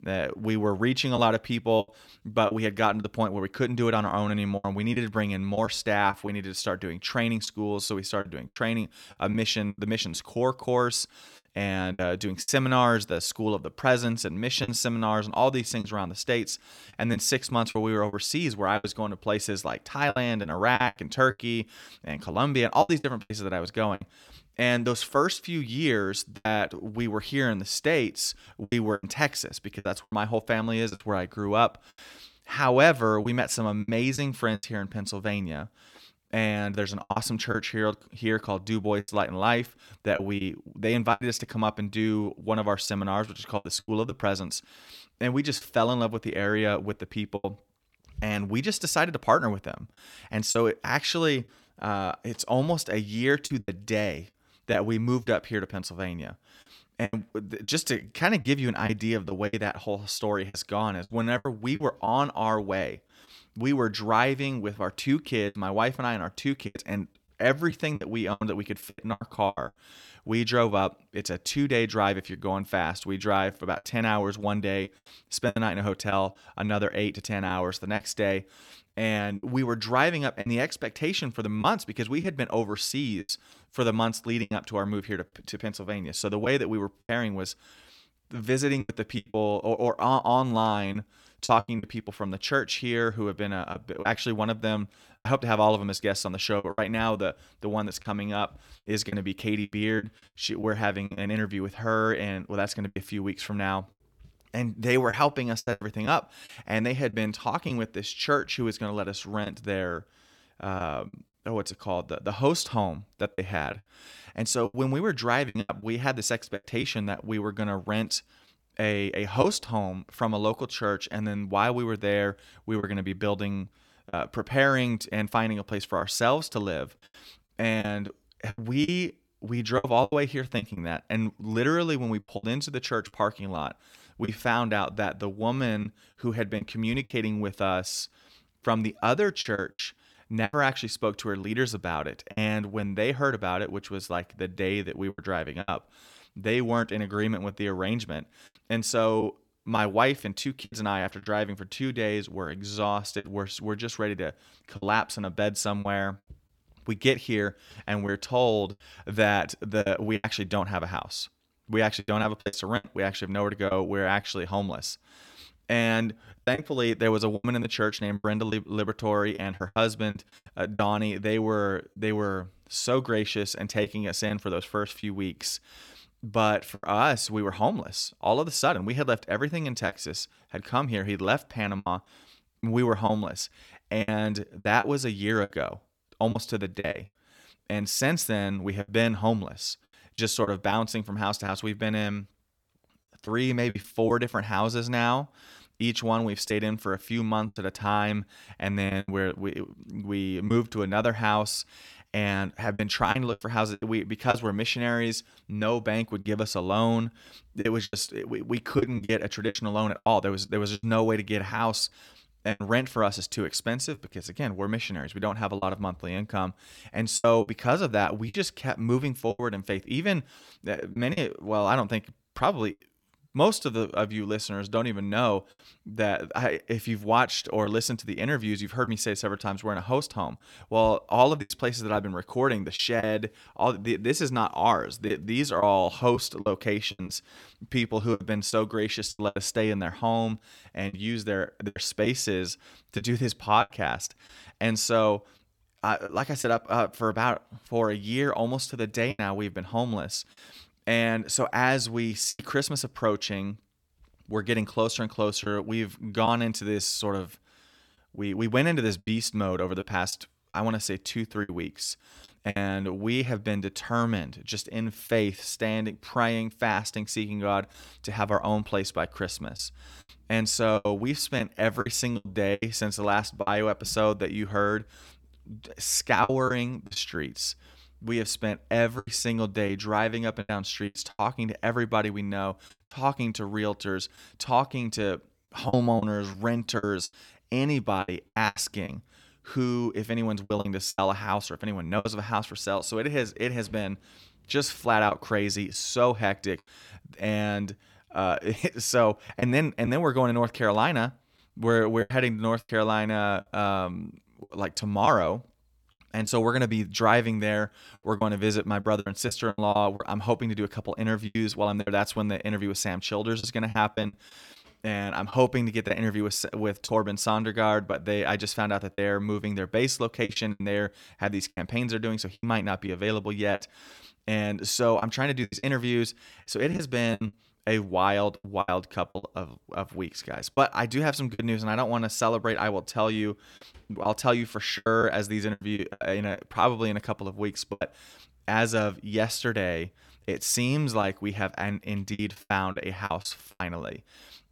uh, we were reaching a lot of people but we had gotten to the point where we couldn't do it on our own anymore and we needed to bring in more staff we needed to start doing training schools so we started doing training a mission the missions core course and uh, doing seminars the school of the presence and mission seminars and all these things around the states and then six months where we were overseas where i was going to places like thailand and iraq and turkey and colombia and all these different places that i was going and those first few years that we were here in the States, we were in Texas because that's where my whole family is. It's where I grew up. However, we met some amazing friends here in Pennsylvania. And there's an awesome church here, here called Dubois Light and Life that we, they invited us to come up and do one of our seminars, which is called the School of the Presence. And we just fell in love with the area, with the people, and we just decided to partner with them. And so it actually, uh, it's almost a year to the day. That we moved up here to Pennsylvania, and just to kind of give you an idea of the way that whole story has gone is whenever we were on our way, we were driving with our two kids, my wife and I, and our two kids, and everything that we owned that we could fit in our car. We drove up. It's a two-day drive if you're going fast. We drive for about ten hours one day, spend the night in a hotel, another eight to ten hours the next day. And we were driving up and the expectation for the months because we had been overseas for the months leading up to our move here to, to Pennsylvania. So the way that we were preparing was visiting with the people or, or online, talking to people from the church here who have been a, a actually one of them. I hope to have all of them as guests on the show, but right now the, the one that's coming up is going to be Katie Beard. She, we're having an interview with her and well, that's going to be a few weeks from now. And they were helping us set everything up, and they had been talking with this church who was going to let us rent their, oh, um, what's it called, the, the host home that they had, and so when we were driving up, we had this expectation that we were going to rent a a host home from a local church, and then while we were there, we were going to be building, uh, preparing, t- and finding a place for ourselves to live, and we we drove all the way here thinking that, and literally when we pulled into the church parking lot. We found out that the woman who had been communicating with us from the other church never actually spoke to her leaders about it. And when they heard about it, which was like the day that we were driving up, they weren't in agreement with the arrangement. And so my wife and two kids and I, after driving for two days, were exhausted. We're, we're just ready to collapse in a bed somewhere. We get here and we're told that the we actually don't have a house. We actually don't have a place to rent. We actually have nowhere to go. We're actually homeless, and thankfully there was a woman in the church named Brenda Libertori and her husband uh, Donnie. They were they were so gracious and taking us in for those first few weeks. But for us, we were homeless. All of a sudden, we had left everything in Texas, had come here. He'd left Panama. And we were homeless, and that was a year ago, almost to the day. And since then, we have been homeless just sort of bouncing from house to house. We've been in three, maybe four different houses now. Each one we've stayed in for a few months at a time and then we we we moved to another house and have been trying to look for houses we because we're missionaries, no bank would give us a loan. It was just we couldn't get a traditional loan at all. There was there was just no way to get a house and rent for us is too expensive because again we're missionaries we don't have a lot of monthly income and so because of that we just kept moving forward in faith even many well i don't think probably most of the of you listeners don't even know that I, if you've watched or listened to the interviews you've heard me say several times we're in a host home well all of these places that i've been recording the shed all this is not ours these are all host locations people who have been so gracious to let us stay in their home and use their their spaces to do this podcast, and so, uh, like I said, up, up for about for a year, almost to the day now, we've been homeless, and so as we see Christmas approaching, we're getting closer and closer. We've gone into this sort of we we went into this beast mode over the past I want to say two three weeks, and we have been determined, just in faith, standing, praying, fasting, seeking God to have our own place by Christmas. And so we've spent every single day since the last bio episode that you heard scouring the streets. We have spent every single day driving up and down streets, talking to everybody we know, talking to realtors, talking to homeowners, renters, anybody asking who, if anyone's willing to sell a house or if anyone knows of a house for sale. So it has, it has been just flat out crazy, so hectic. And uh, so and then and then we're going to north carolina we're we're heading to north carolina um like tomorrow and so we're going to be driving there we're going to visit my brother and sister-in-law where i'm hoping to do a couple interviews while i'm there that's when the interview with sam childers is going to happen and i'm hoping to get that interview with, with torben Sondergaard, but they i just found out that they're moving their base location and they're had these campaigns they're doing so he might not be available yet and so i'm trying to do these interviews so it has been a wild wild couple of, of weeks guys but i do have some good news and i don't want to celebrate i will tell you i'll tell you for sure as these interview you uh, know in probably in a couple of weeks but as of yesterday it seems like we have an, indeed found a house finally